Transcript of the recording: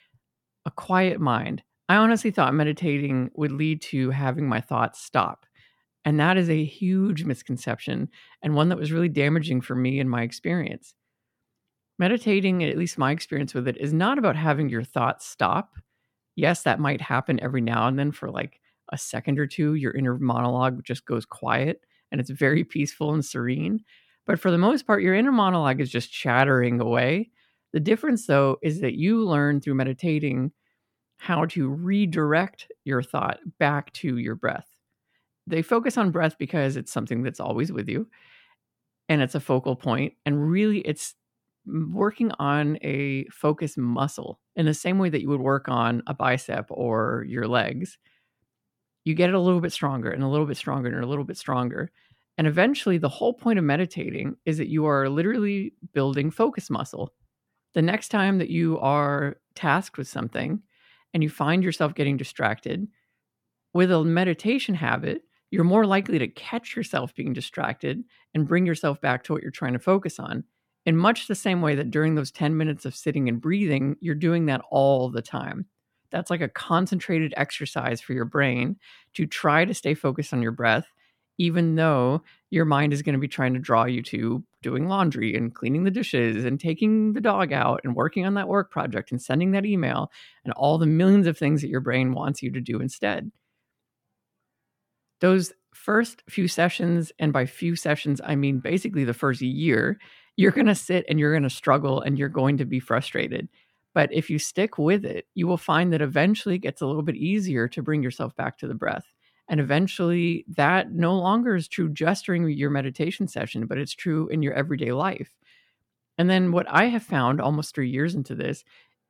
a quiet mind. I honestly thought meditating would lead to having my thoughts stop, and that is a huge misconception and one that was really damaging for me in my experience. Meditating, at least my experience with it, is not about having your thoughts stop. Yes, that might happen every now and then for like a second or two, your inner monologue just goes quiet and it's very peaceful and serene. But for the most part, your inner monologue is just chattering away. The difference, though, is that you learn through meditating how to redirect your thought back to your breath. They focus on breath because it's something that's always with you and it's a focal point. And really, it's working on a focus muscle in the same way that you would work on a bicep or your legs. You get it a little bit stronger and a little bit stronger and a little bit stronger. And eventually, the whole point of meditating is that you are literally building focus muscle. The next time that you are tasked with something and you find yourself getting distracted, with a meditation habit, you're more likely to catch yourself being distracted and bring yourself back to what you're trying to focus on. In much the same way that during those 10 minutes of sitting and breathing, you're doing that all the time. That's like a concentrated exercise for your brain to try to stay focused on your breath. Even though your mind is going to be trying to draw you to doing laundry and cleaning the dishes and taking the dog out and working on that work project and sending that email and all the millions of things that your brain wants you to do instead. Those first few sessions, and by few sessions, I mean basically the first year, you're going to sit and you're going to struggle and you're going to be frustrated. But if you stick with it, you will find that eventually it gets a little bit easier to bring yourself back to the breath. And eventually, that no longer is true just during your meditation session, but it's true in your everyday life. And then, what I have found almost three years into this